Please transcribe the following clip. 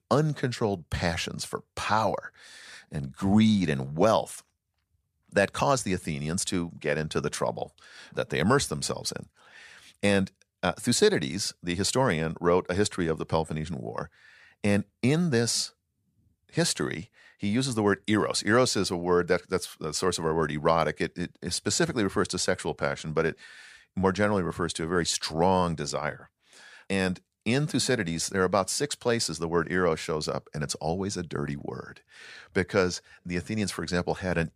uncontrolled passions for power and greed and wealth that caused the Athenians to get into the trouble that they immersed themselves in. And uh, Thucydides, the historian, wrote a history of the Peloponnesian War, and in this History, he uses the word eros. Eros is a word that, that's the source of our word erotic. It, it, it specifically refers to sexual passion, but it more generally refers to a very strong desire. And in Thucydides, there are about six places the word eros shows up, and it's always a dirty word because the Athenians, for example, had an